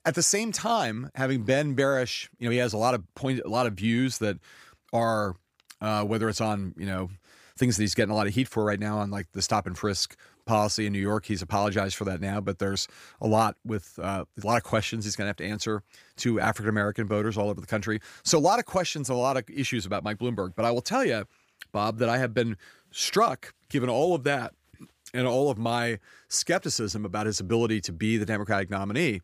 at the same time, having been bearish, you know, he has a lot of points, a lot of views that are, uh, whether it's on, you know, things that he's getting a lot of heat for right now on like the stop and frisk policy in New York. He's apologized for that now, but there's a lot with, uh, there's a lot of questions he's going to have to answer to African-American voters all over the country. So a lot of questions, a lot of issues about Mike Bloomberg, but I will tell you, Bob, that I have been struck given all of that. And all of my skepticism about his ability to be the Democratic nominee,